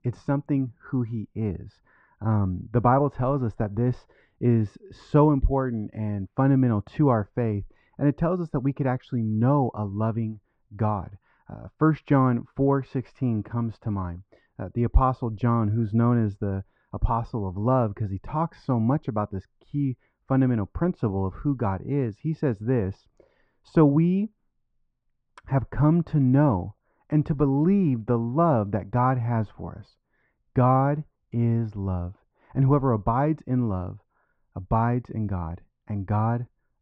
it's something who he is. Um, the Bible tells us that this is so important and fundamental to our faith, and it tells us that we could actually know a loving God. Uh, 1 John four sixteen comes to mind. Uh, the Apostle John, who's known as the Apostle of Love, because he talks so much about this key. Fundamental principle of who God is, he says this So we have come to know and to believe the love that God has for us. God is love. And whoever abides in love abides in God, and God